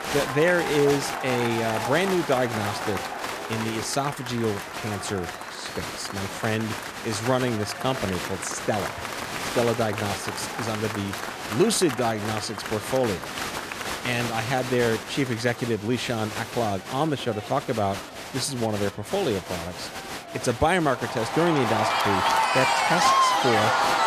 that there is a uh, brand new diagnostic in the esophageal cancer space. My friend is running this company called Stella. Stella Diagnostics is under the lucid diagnostics portfolio. And I had their chief executive Shan Aklog on the show to talk about this is one of their portfolio products. It's a biomarker test during the endoscopy that tests for